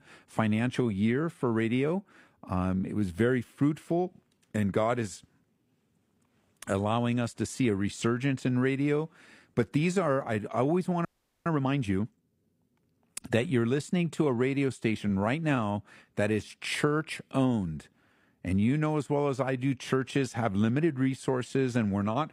financial year for radio. Um, it was very fruitful, and God is. Allowing us to see a resurgence in radio. But these are, I always want to remind you that you're listening to a radio station right now that is church owned. And you know as well as I do, churches have limited resources and we're not